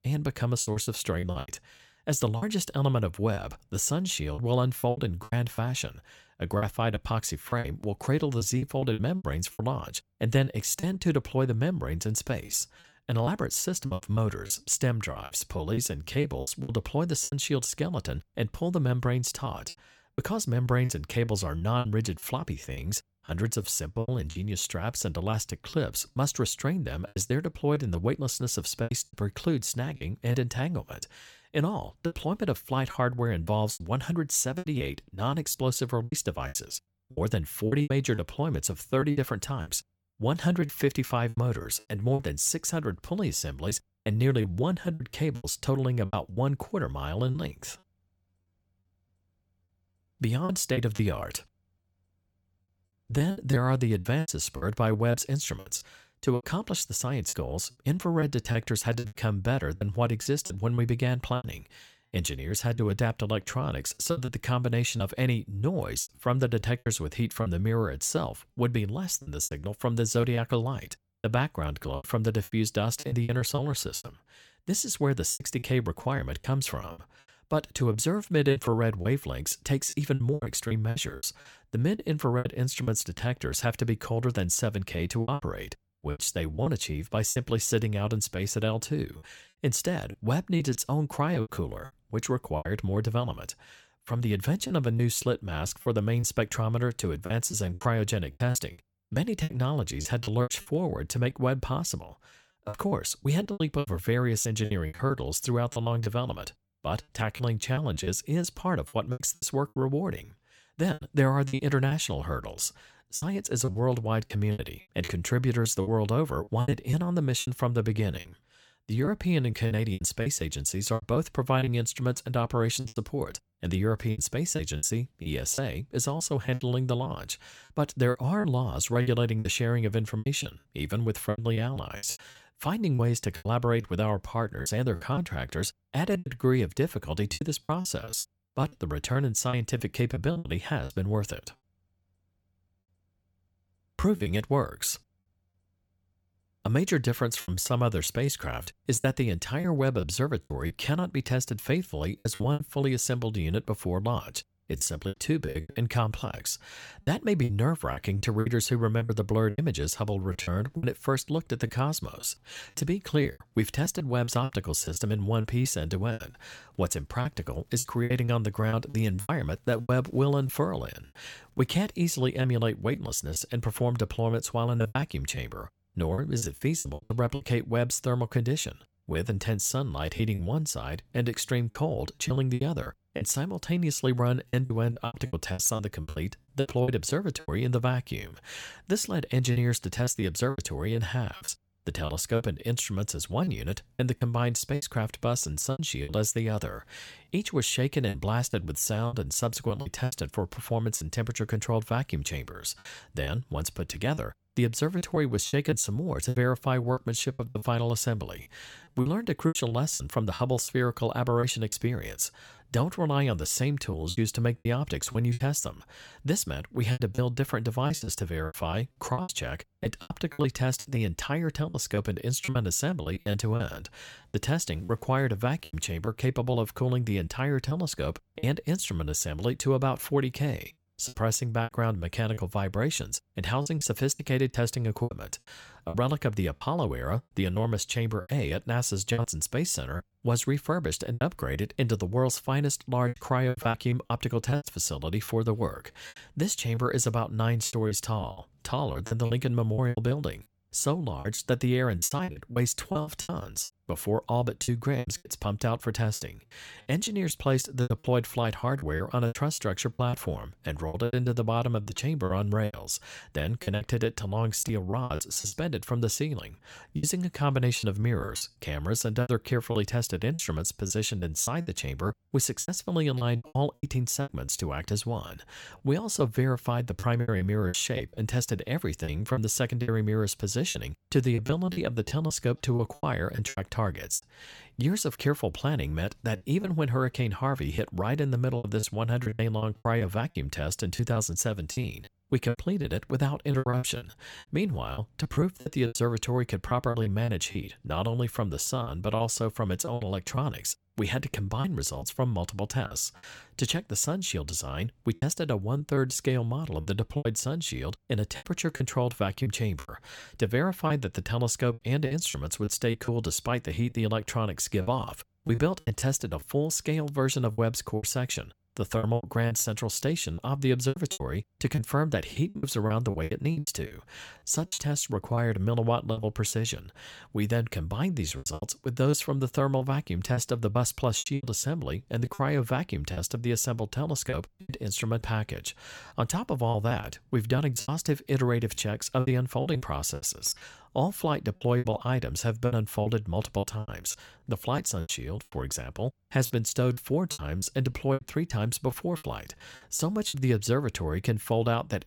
and become a source of stray light. As the largest element of Webb, the sunshield will unfold in grand fashion. A graphite epoxy frame will cradle the Z folded membranes for launch and then extend to deploy the membranes in space. An elaborate system of motors, stem drives, pulleys, and cables will deploy the sunshield skeleton and pull the membranes taut. Because membranes and cables are non rigid floppy things, hundreds of simple, ingenious straps and elastic clips must restrain them as they're deployed in the weightlessness of space to preclude snagging and entanglement. In all, deployment of flight hardware involves 178 non explosive release devices, more than 40 major deployments of 30 different types, 155 motors, and more than 600 pulley assemblies and nearly 100 cables totaling about one quarter mile in length. Beyond state of the art. Then there are the advances spurred by Webb's instruments. To accomplish the science goals, infrared detectors had to become better than what existed when we began planning. Engineers had to adapt electronics so that the combination of any noise from the detectors with heat from the mirror itself would be less than the signal from the zodiacal light, the background glow from the diffused dust in the inner solar system. This is where the 60K requirement comes from. But to observe mid-infrared wavelengths takes even more extreme measures. The mid-infrared instrument's detectors have to be colder than 7 K to operate, which they won't achieve by simply sitting out in space at L2. Instead, Webb needs its own cryocooler, which required more development—from the invention of a new slit mask for the main spectrometer to advances in cryogenic testing. Many technologies had to lurch forward to make Webb possible. Of course, we had to leap over various engineering hurdles throughout the long development. But tackling challenges is part of what makes this work rewarding. Then there are the international hurdles. Science is a worldwide community, and contributors the world over wanted in on the mission from the beginning. The European and Canadian space agencies are both providing instruments and operations support, and the European Space Agency (ESA) is also handling the launch. But there are laws regulating the sharing of information, even with friendly allies. Finding ways to collaborate with our partners and their contractors added a degree of difficulty to this process, but the return in scientific capability has been worth it. Proving it works. A major difference from some other spacecraft is that the entire web observatory cannot be tested faithfully as one fully assembled unit before launch. It's simply too big and complex. That may be nerve wracking to readers who remember the blurred images Hubble returned when it first looked at the cosmos. To be clear, we've tested Webb's optical system in one piece end to end. What's impractical is creating on the ground the environment that Webb will unfurl in. We can't easily emulate weightlessness and perform deployments while in a vacuum chamber, nor is it feasible to replicate Webb's thermal condition, with intense sunlight heating one side and extreme cold chilling the other. And simultaneously run end to end optical tests on the complete, deployed observatory in the vacuum. This led engineers to test the observatory in halves the telescope and instruments as one unit, and the combined spacecraft bus and sunshield as the other. Each was shaken and blasted with sound and subsequently tested for performance in temperature controlled vacuum chambers. Then, once put together, the observatory was shaken some more to verify workmanship of the final assembly. We learned a crucial lesson from the Hubble spherical aberration experience. Don't rely on the same tools used to make the optics when you test them. This meant we had to build different devices to verify, cross check, and optically test the entire telescope and instrument assembly end to end. The testing required a vacuum chamber capable of cooling the entire telescope and instrument assembly to about 40K suppressing background mechanical vibrations and housing sophisticated testing equipment a relic of the apollo era the enormous chamber a at nasa's johnson space center was refurbished and upgraded into the world's finest large cryovacuum optical test facility for the work this chamber is about 9 stories tall taller than the lincoln memorial building so large that the air inside it weighs 12 tons before all but two grams gets pumped out for testing, engineers placed the deployed flight hardware on a truss structure platform and rolled it into the bottom of the chamber on rails, then connected it to long steel rods suspended from the ceiling. Using a combination of mirrors, cameras, and other carefully tested instruments positioned inside the chamber, we successfully aligned all 18 segments to act as one. We also verified the primary mirror's shape and tested everything from the secondary mirror's positioning to the ability of the telescope to acquire and track. Targets. Years of careful planning meant that even when Hurricane Harvey hit right in the middle of this 100 day long cryo vacuum test in 2017. We completed it without interruption. Meanwhile, to prove that the observatory could properly manage heat, not only from the sun, but also from its own electronics, we had to combine results from multiple tests. To check the sunshield design, we tested a one third scale model of the deployed sunshield in a temperature controlled vacuum chamber. To verify that the telescope and instruments would stay cool despite the heat the electronics give off, we built and tested a full scale version of Webb's core section. The thermal Grand Central Station of the observatory to confirm that heat moves around the way it needs to. Such tests required milliwatt level precision. We then combined these results with those from the thermal vacuum test of the Bus Plus Shield assembly and the cryo vacuum test of the assembled telescope and instrument package. On top of all that, we've done exhaustive iterative checks of the unfolding processes all flight deployable items have been unfolded multiple times the flight sunshield for example has been stowed four times and deployed three times before flight so much of the observatory can fold out that